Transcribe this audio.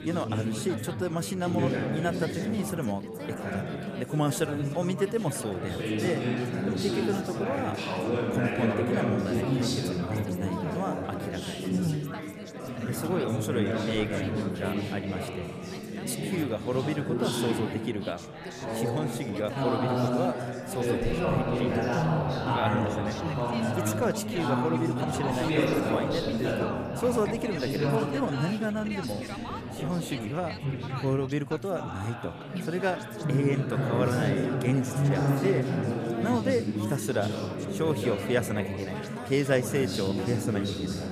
いうのはあるしちょっとマシンなものになった時にそれもエコだってでコマーシャルを見ててもそうであってでも結局のところは根本的な問題の解決になってないのは明らかですねいやすごい面白い名言がありまして地球が滅びることは想像できるが資本主義が滅びることは想像できないっていいうのがあるんですよね、うんうん、いつかは地球が滅びるかもしれないねって怖いねってこう想像できるんだけれどもでも何が何でも資本主義は滅びることはないと、うん、それが永遠と変わらない現実であって、うん、なのでひたすら消費を増やさなきゃいけない経済成長を増やさなきゃいけない